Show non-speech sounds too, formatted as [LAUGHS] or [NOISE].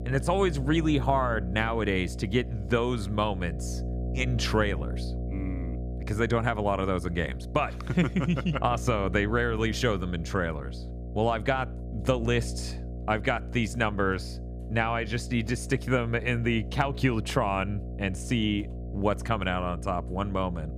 And it's always really hard nowadays to get those moments in trailers. Mm. Because they don't have a lot of those in games. But [LAUGHS] also they rarely show them in trailers. Well, I've got the list, I've got these numbers. Now I just need to stick them in the Calculatron and see what's coming out on top. One moment.